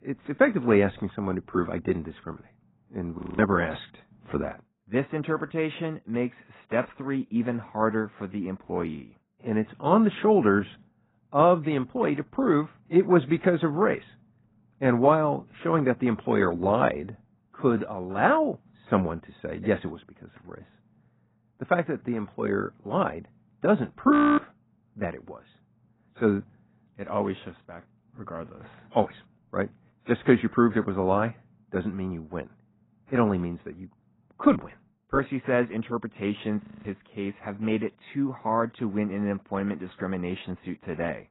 it's effectively asking someone to prove I didn't discriminate. And we've never asked for that. This interpretation makes step three even harder for the employee. And it's on the shoulders of the employee to prove it was because of race. And while showing that the employer lied could allow someone to say, yes, it was because of race, the fact that the employer lied doesn't prove that it was. So it always shifts back regardless. Always, right? Just because you proved it was a lie doesn't mean you win. It only means that you could win. Percy says interpretations his case have made it too hard to win in an employment discrimination suit today.